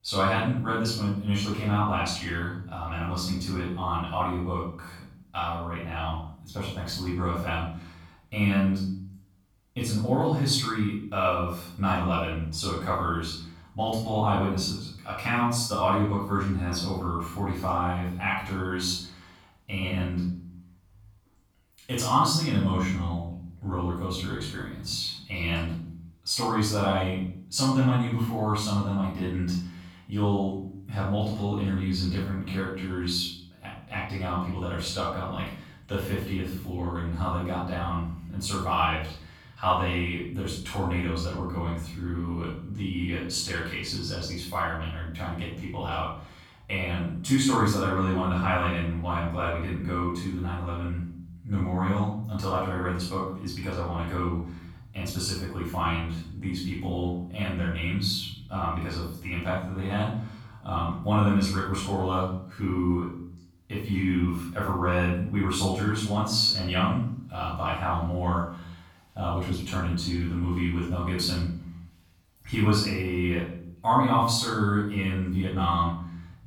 So I hadn't read this when it initially came out last year, um, and I'm listening to it on audiobook uh, right now. Special thanks to Libro.fm and. It's an oral history of 9 11. So it covers multiple eyewitness accounts. The audiobook version has over 45 actors. And it's honestly an emotional roller coaster experience. And stories that I, some of them I knew before, some of them I didn't. You'll have multiple interviews and in different characters acting out people that are stuck on like the 50th floor and how they got down and survived. How they there's tornadoes that were going through the staircases as these firemen are trying to get people out. And two stories that I really wanted to highlight and why I'm glad we didn't go to the 9/11 memorial until after I read this book is because I want to go and specifically find these people and their names um, because of the impact that they had. Um, one of them is Rick Roscorla, who, if you've ever read We were Soldiers Once and Young uh, by Hal Moore, uh, which was turned into the movie with Mel Gibson. He was a army officer in Vietnam,